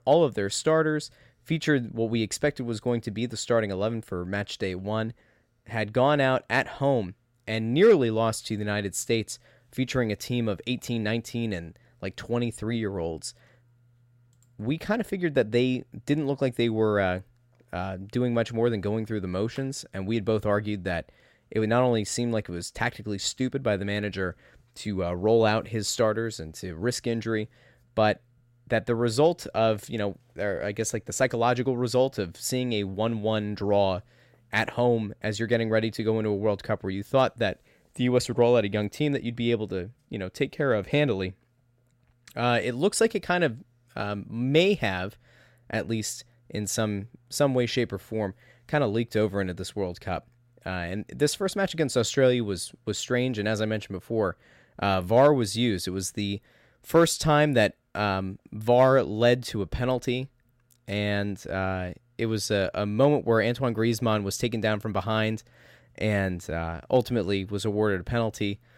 all of their starters, featured what we expected was going to be the starting 11 for match day one, had gone out at home. And nearly lost to the United States, featuring a team of 18, 19, and like 23 year olds. We kind of figured that they didn't look like they were uh, uh, doing much more than going through the motions. And we had both argued that it would not only seem like it was tactically stupid by the manager to uh, roll out his starters and to risk injury, but that the result of, you know, or I guess like the psychological result of seeing a 1 1 draw at home as you're getting ready to go into a world cup where you thought that the us would roll out a young team that you'd be able to you know take care of handily uh it looks like it kind of um, may have at least in some some way shape or form kind of leaked over into this world cup uh, and this first match against australia was was strange and as i mentioned before uh var was used it was the first time that um var led to a penalty and uh it was a, a moment where Antoine Griezmann was taken down from behind, and uh, ultimately was awarded a penalty,